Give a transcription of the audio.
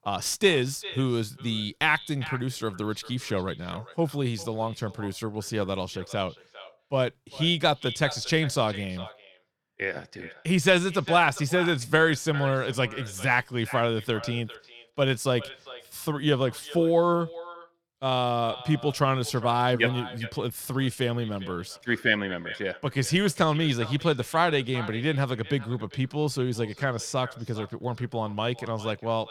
Uh Stiz, who is the acting producer of the Rich Keith Show right now. Hopefully, he's the long-term producer. We'll see how that all shakes out. But he got the Texas Chainsaw game. Yeah, dude. He says it's a blast. He says it's very similar. It's like exactly Friday the Thirteenth. But it's like three you have like four uh people trying to survive, yep. and you, you play three family members. Three family members, yeah. Because he was telling me he's like he played the Friday game, but he didn't have like a big group of people, so he's like it kind of sucks because there weren't people on mic. And I was like, well,